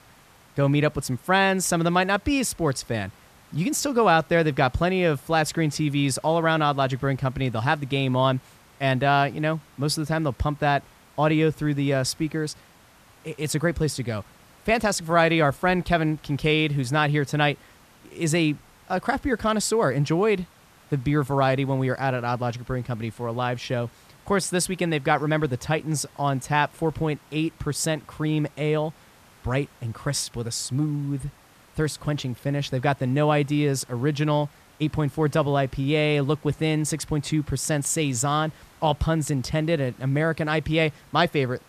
go meet up with some friends. Some of them might not be a sports fan. You can still go out there. They've got plenty of flat screen TVs all around Odd Logic Brewing Company. They'll have the game on. And, uh, you know, most of the time they'll pump that audio through the uh, speakers. It's a great place to go. Fantastic variety. Our friend Kevin Kincaid, who's not here tonight, is a, a craft beer connoisseur. Enjoyed the beer variety when we were out at, at Odd Logic Brewing Company for a live show. Of course, this weekend they've got Remember the Titans on Tap 4.8% cream ale, bright and crisp with a smooth, thirst quenching finish. They've got the No Ideas Original. 8.4 double IPA, look within, 6.2% Saison, all puns intended, an American IPA. My favorite,